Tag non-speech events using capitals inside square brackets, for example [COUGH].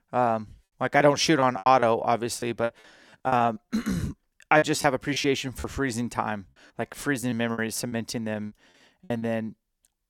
like I don't shoot on auto, obviously, but um, [CLEARS THROAT] I just have appreciation for freezing time, like freezing memories, cementing them, and then